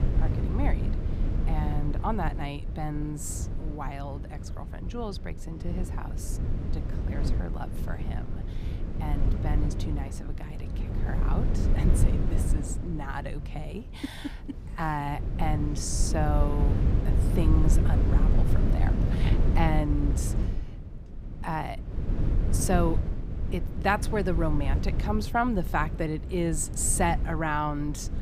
are getting married. And on that night, Ben's wild ex girlfriend, Jules, breaks into his house, declares her love for him. And Ben is too nice of a guy to kick her out and say, This is not okay. uh, and so things unravel from there. Okay. And. Uh, so, it that's where the romantic comes from—the fact that it is set around